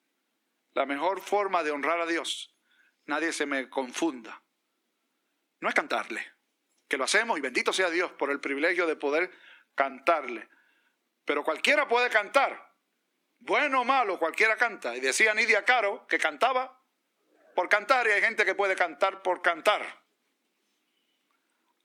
La mejor forma de honrar a Dios, nadie se me confunda, no es cantarle, que lo hacemos y bendito sea Dios por el privilegio de poder cantarle, pero cualquiera puede cantar, bueno o malo, cualquiera canta, y decía Nidia Caro que cantaba por cantar y hay gente que puede cantar por cantar.